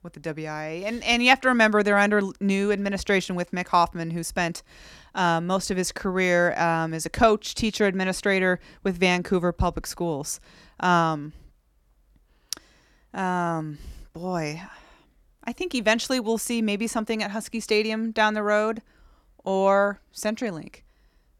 with the WIA. And and you have to remember they're under new administration with Mick Hoffman, who spent uh, most of his career um, as a coach, teacher, administrator with Vancouver Public Schools. Um, um, boy. I think eventually we'll see maybe something at Husky Stadium down the road, or CenturyLink.